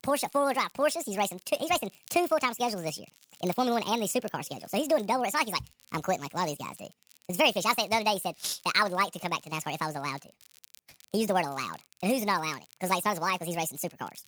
Porsche four wheel drive Porsches. He's racing. two He's racing two full time schedules this year. In the Formula One and the supercar schedule, so he's doing double. It's not like he's like, I'm quitting like a lot of these guys do. It's very fishy. I say the other day he said that I would like to come back to NASCAR if I was allowed to. He used the word allowed, and who's not allowing it? Because like it's not his wife because he's racing supercars,